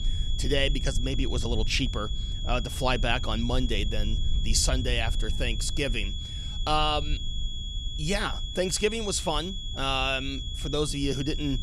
today because maybe it was a little cheaper uh, to fly back on Monday than the Sunday after Thanksgiving. Um, yeah, Thanksgiving was fun. Um, for those of you who didn't